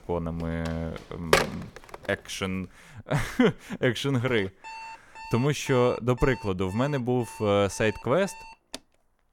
екшн-гри. Тому що до прикладу, в мене був е-, Сайт-квест,